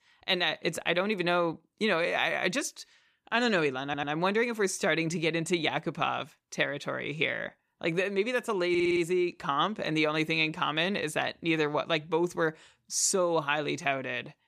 and it's I don't even know. You know, I, I just I don't know, Elon. I'm wondering if we're starting to get into Yakupov territory here. Like maybe that's a lazy comp, and the only thing in common is that neither what like both were so highly touted